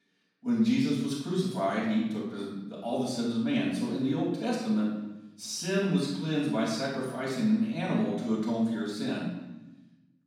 When Jesus was crucified, he took the, all the sins of man. So, in the Old Testament, sin was cleansed by sacrificing an animal to atone for your sin.